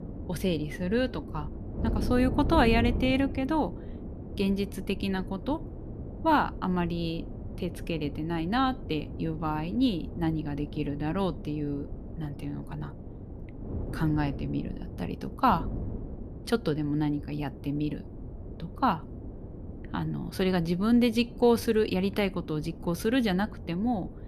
を整理するとかなんかそういうことはやれているけど現実的なことはあまり手つけれてないなっていう場合に何ができるだろうっていうなんていうのかな考えてみるだったりとかちょっとでも何かやってみるとかあの、それが自分で実行するやりたいことを実行するじゃなくても